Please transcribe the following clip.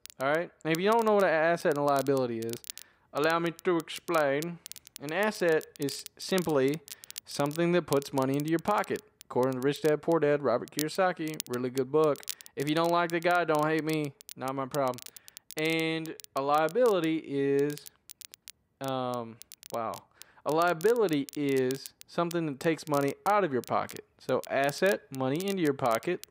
right, and if you don't know what an asset and a liability is, Allow me to explain. An asset is simply something that puts money into your pocket. According to Rich Dad Poor Dad, Robert Kiyosaki, really good book. If you don't like the guy, don't hate me. Not my problem. And a liability is, um, wow, a liability is something that takes money out of your pocket. So asset, money into your pocket.